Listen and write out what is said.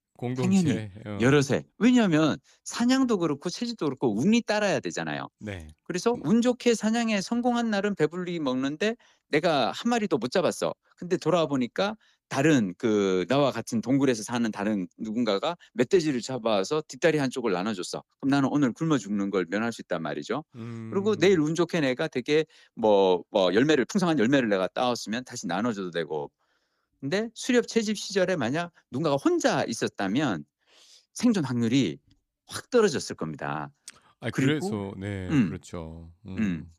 공동체. 여러세. 왜냐면, 하 사냥도 그렇고, 체지도 그렇고, 운이 따라야 되잖아요. 네. 그래서, 운 좋게 사냥에 성공한 날은 배불리 먹는데, 내가 한 마리도 못 잡았어. 근데 돌아보니까, 와 다른, 그, 나와 같은 동굴에서 사는 다른 누군가가 멧돼지를 잡아서 와 뒷다리 한 쪽을 나눠줬어. 그럼 나는 오늘 굶어 죽는 걸 면할 수 있단 말이죠. 음. 그리고 내일 운 좋게 내가 되게 뭐, 뭐, 열매를, 풍성한 열매를 내가 따왔으면 다시 나눠줘도 되고, 근데 수렵 채집 시절에 만약 누군가가 혼자 있었다면 생존 확률이 확 떨어졌을 겁니다. 그리고 그래서 네. 음. 그렇죠. 음. 음.